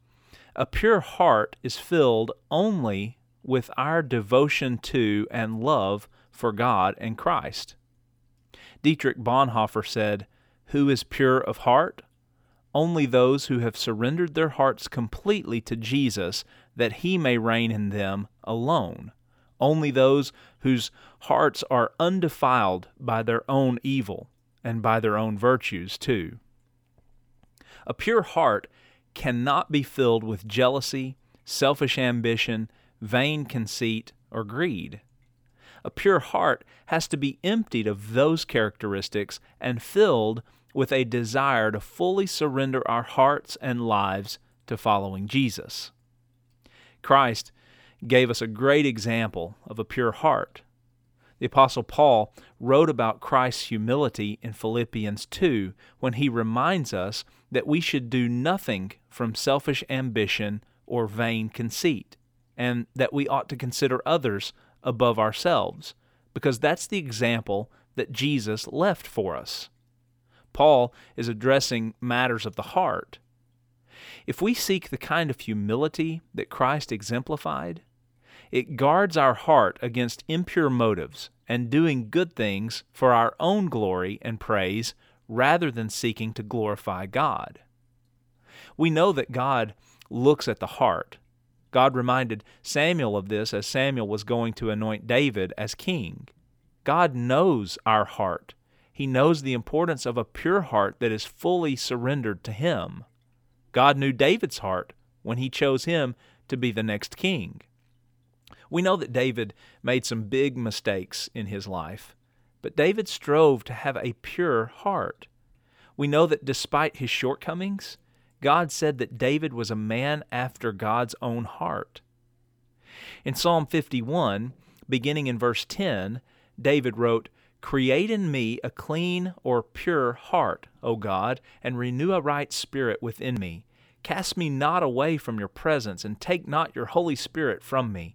a pure heart is filled only with our devotion to and love for God and Christ. Dietrich Bonhoeffer said, Who is pure of heart? Only those who have surrendered their hearts completely to Jesus that he may reign in them alone, only those whose hearts are undefiled by their own evil, and by their own virtues too. A pure heart cannot be filled with jealousy, selfish ambition, vain conceit, or greed. A pure heart has to be emptied of those characteristics and filled with a desire to fully surrender our hearts and lives to following Jesus. Christ gave us a great example of a pure heart. The Apostle Paul wrote about Christ's humility in Philippians 2 when he reminds us. That we should do nothing from selfish ambition or vain conceit, and that we ought to consider others above ourselves, because that's the example that Jesus left for us. Paul is addressing matters of the heart. If we seek the kind of humility that Christ exemplified, it guards our heart against impure motives and doing good things for our own glory and praise. Rather than seeking to glorify God, we know that God looks at the heart. God reminded Samuel of this as Samuel was going to anoint David as king. God knows our heart. He knows the importance of a pure heart that is fully surrendered to Him. God knew David's heart when He chose him to be the next king. We know that David made some big mistakes in his life. But David strove to have a pure heart. We know that despite his shortcomings, God said that David was a man after God's own heart. In Psalm 51, beginning in verse 10, David wrote Create in me a clean or pure heart, O God, and renew a right spirit within me. Cast me not away from your presence and take not your Holy Spirit from me.